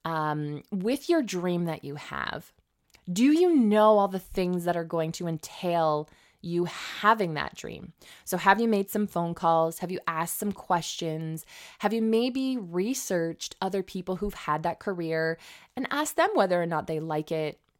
with your dream that you have. Do you know all the things that are going to entail you having that dream? So have you made some phone calls? Have you asked some questions? Have you maybe researched other people who've had that career and asked them whether or not they like it?